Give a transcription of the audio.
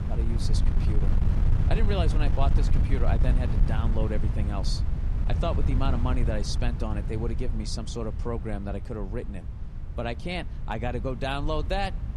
how to use this computer. I didn't realize when I bought this computer, I then had to download everything else. I thought with the amount of money that I spent on it, they would have given me some sort of program that I could have written in. But I can't. I got to go download that.